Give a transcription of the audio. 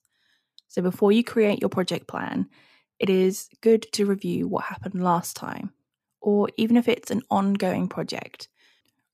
So before you create your project plan, it is good to review what happened last time. Or even if it's an ongoing project,